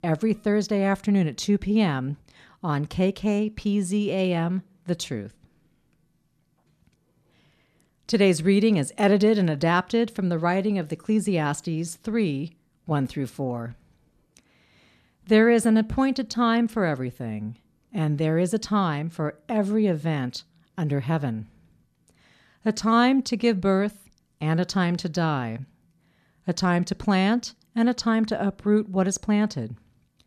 every Thursday afternoon at 2 p.m. on KKPZAM The Truth. Today's reading is edited and adapted from the writing of the Ecclesiastes 3, 1-4. There is an appointed time for everything, and there is a time for every event under heaven. A time to give birth and a time to die. A time to plant and a time to uproot what is planted.